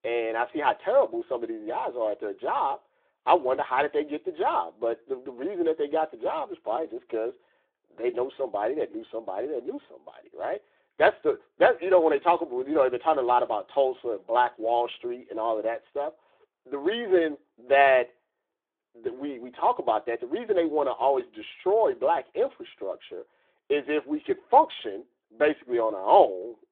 and I see how terrible some of these guys are at their job, I wonder how did they get the job. But the, the reason that they got the job is probably just because they know somebody that knew somebody that knew somebody, right? That's the that you know when they talk about you know they've been talking a lot about Tulsa and Black Wall Street and all of that stuff. The reason that that we we talk about that, the reason they want to always destroy Black infrastructure is if we could function basically on our own,